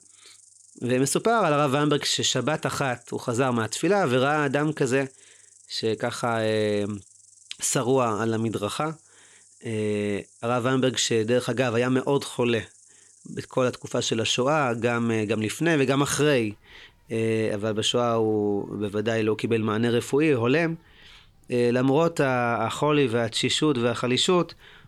ומסופר על הרב והמברג ששבת אחת הוא חזר מהתפילה וראה אדם כזה שככה שרוע על המדרכה. Uh, הרב איינברג שדרך אגב היה מאוד חולה בכל התקופה של השואה גם גם לפני וגם אחרי uh, אבל בשואה הוא בוודאי לא קיבל מענה רפואי הולם uh, למרות החולי והתשישות והחלישות